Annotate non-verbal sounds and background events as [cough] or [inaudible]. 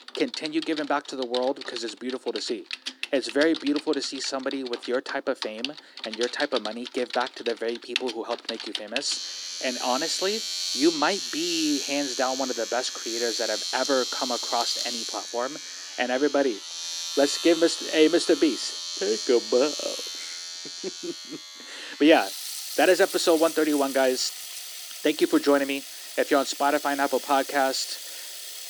continue giving back to the world because it's beautiful to see it's very beautiful to see somebody with your type of fame and your type of money give back to the very people who helped make you famous and honestly you might be hands down one of the best creators that have ever come across any platform and everybody let's give mr a hey, mr beast take a bow [laughs] but yeah that is episode 131 guys thank you for joining me if you're on spotify and apple podcast